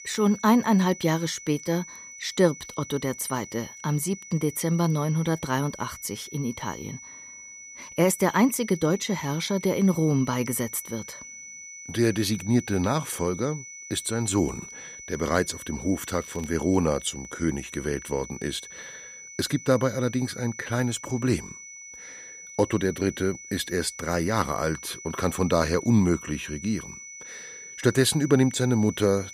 Schon eineinhalb Jahre später stirbt Otto der am 7. Dezember 983 in Italien. Er ist der einzige deutsche Herrscher, der in Rom beigesetzt wird. Der designierte Nachfolger ist sein Sohn, der bereits auf dem Hoftag von Verona zum König gewählt worden ist. Es gibt dabei allerdings ein kleines Problem: Otto der ist erst drei Jahre alt und kann von daher unmöglich regieren. Stattdessen übernimmt seine Mutter